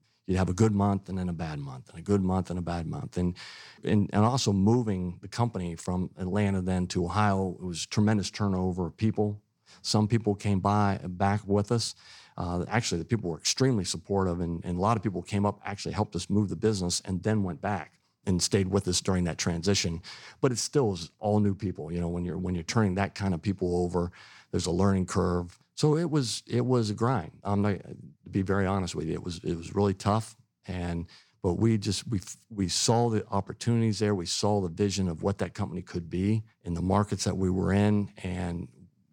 you'd have a good month and then a bad month and a good month and a bad month. And, and and also moving the company from Atlanta then to Ohio, it was tremendous turnover of people. Some people came by back with us. Uh, actually, the people were extremely supportive, and, and a lot of people came up, actually helped us move the business, and then went back and stayed with us during that transition. But it still was all new people. You know, when you're when you're turning that kind of people over, there's a learning curve. So it was it was a grind. I'm not, to be very honest with you. It was it was really tough. And but we just we we saw the opportunities there. We saw the vision of what that company could be in the markets that we were in, and.